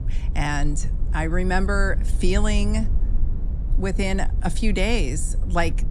And I remember feeling within a few days like